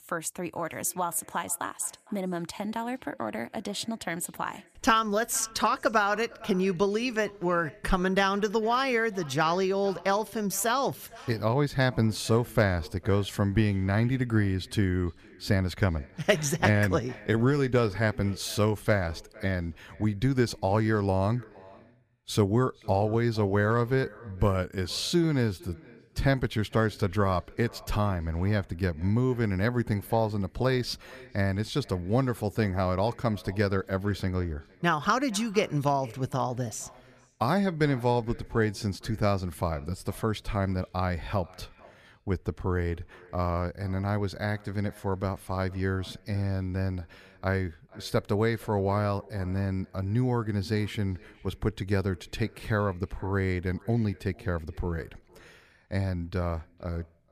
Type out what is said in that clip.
first three orders while supplies last. Minimum $10 per order, additional term supply. Tom, let's talk about it. Can you believe it? We're coming down to the wire. The jolly old elf himself. It always happens so fast. It goes from being 90 degrees to Santa's coming. Exactly. And it really does happen so fast. And we do this all year long. So we're always aware of it. But as soon as the Temperature starts to drop, it's time, and we have to get moving, and everything falls into place. And it's just a wonderful thing how it all comes together every single year. Now, how did you get involved with all this? I have been involved with the parade since 2005. That's the first time that I helped with the parade. Uh, and then I was active in it for about five years. And then I stepped away for a while, and then a new organization was put together to take care of the parade and only take care of the parade. And uh, I